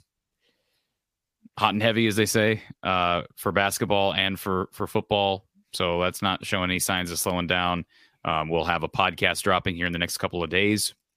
hot and heavy as they say uh, for basketball and for, for football so that's not showing any signs of slowing down um, we'll have a podcast dropping here in the next couple of days